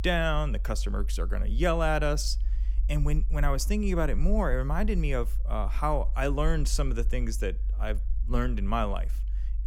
down. The customers are going to yell at us. And when when I was thinking about it more, it reminded me of uh, how I learned some of the things that I've learned in my life.